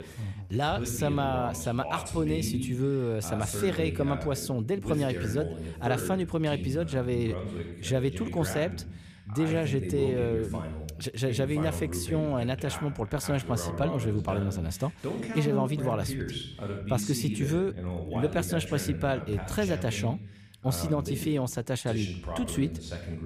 Là, ça m'a ça m'a harponné si tu veux, ça m'a ferré comme un poisson dès le premier épisode. À la fin du premier épisode, j'avais, j'avais tout le concept. Déjà, j'étais, euh, j'avais une affection, un attachement pour le personnage principal dont je vais vous parler dans un instant, et j'avais envie de voir la suite. Parce que si tu veux, le personnage principal est très attachant, on s'identifie et on s'attache à lui tout de suite,